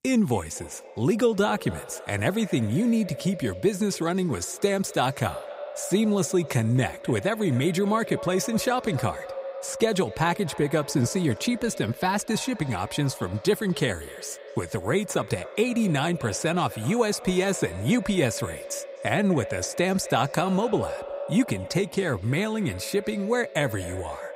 invoices, legal documents, and everything you need to keep your business running with Stamps.com seamlessly connect with every major marketplace and shopping cart. Schedule package pickups and see your cheapest and fastest shipping options from different carriers with rates up to 89% off USPS and UPS rates. And with the stamps.com mobile app, you can take care of mailing and shipping wherever you are.